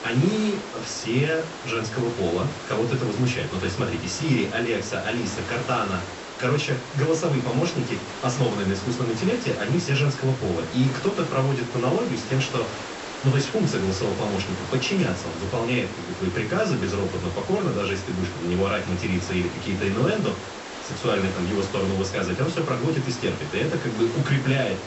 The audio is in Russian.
они все женского пола кого-то это возмущает. Ну, то есть, смотрите: Сири, Алекса, Алиса, Картана, короче, голосовые помощники, основанные на искусственном интеллекте, они все женского пола. И кто-то проводит аналогию с тем, что. Ну, то есть функция голосового помощника – подчиняться. Он выполняет как бы твои приказы безропотно, покорно, даже если ты будешь там, на него орать, материться или какие-то инуэндо сексуальные там в его сторону высказывать, он все проглотит и стерпит. И это как бы укрепляет